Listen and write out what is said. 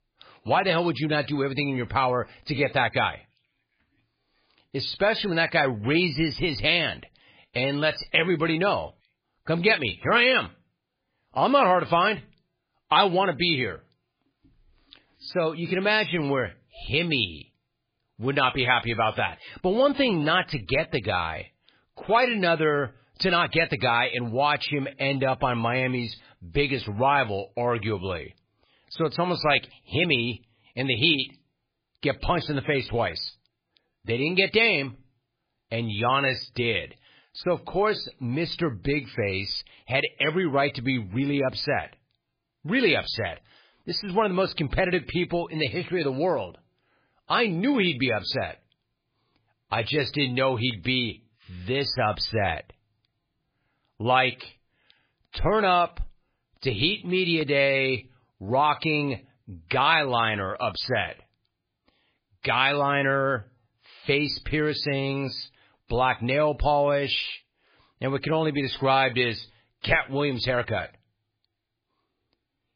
why the hell would you not do everything in your power to get that guy? Especially when that guy raises his hand and lets everybody know, come get me. Here I am. I'm not hard to find. I want to be here. So you can imagine where himmy would not be happy about that. But one thing not to get the guy, quite another to not get the guy and watch him end up on Miami's biggest rival, arguably. So it's almost like him and the Heat get punched in the face twice. They didn't get dame, and Giannis did. So, of course, Mr. Big Face had every right to be really upset. Really upset. This is one of the most competitive people in the history of the world. I knew he'd be upset. I just didn't know he'd be this upset. Like, turn up to Heat Media Day rocking guyliner upset guyliner face piercings black nail polish and what can only be described as cat williams haircut